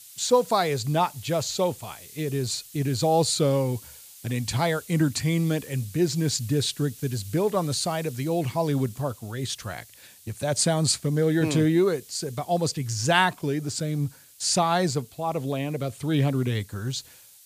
SoFi is not just SoFi; it is it is also. An entire entertainment and business district that is built on the side of the old Hollywood Park racetrack. If that sounds familiar mm. to you, it's about almost exactly the same size of plot of land—about 300 acres.